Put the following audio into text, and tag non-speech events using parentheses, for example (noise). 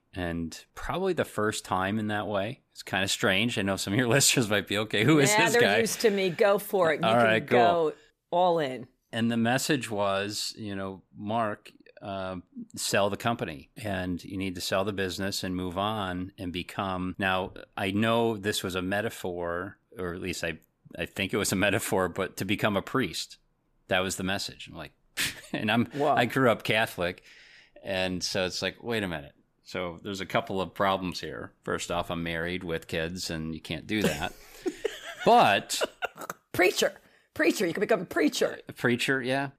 and probably the first time in that way it's kind of strange i know some of your listeners might be okay who is nah, this guy yeah they're used to me go for it you all right, can cool. go all in and the message was you know mark uh, sell the company and you need to sell the business and move on and become now i know this was a metaphor or at least i i think it was a metaphor but to become a priest that was the message I'm like (laughs) and i'm Whoa. i grew up catholic and so it's like, wait a minute. So there's a couple of problems here. First off, I'm married with kids and you can't do that. (laughs) but, preacher, preacher, you can become a preacher. A preacher, yeah.